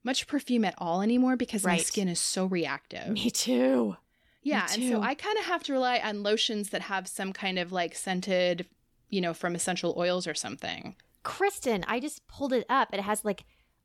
much perfume at all anymore because right. my skin is so reactive me too yeah me too. and so i kind of have to rely on lotions that have some kind of like scented you know from essential oils or something kristen i just pulled it up it has like